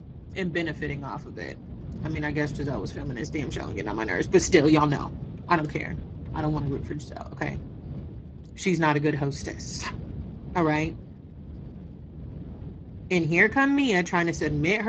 and benefiting off of it. I mean, I guess Giselle was filming this damn show and getting on my nerves, but still, y'all know. I don't care i don't want to root for giselle okay she's not a good hostess all right and here come mia trying to submit